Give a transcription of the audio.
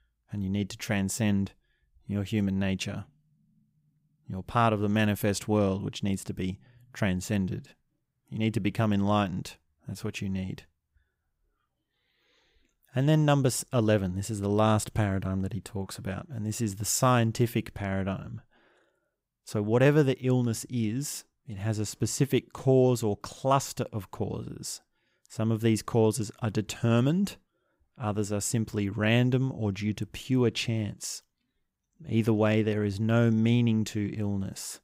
and you need to transcend your human nature. You're part of the manifest world, which needs to be. Transcended. You need to become enlightened. That's what you need. And then, number 11, this is the last paradigm that he talks about, and this is the scientific paradigm. So, whatever the illness is, it has a specific cause or cluster of causes. Some of these causes are determined, others are simply random or due to pure chance. Either way, there is no meaning to illness.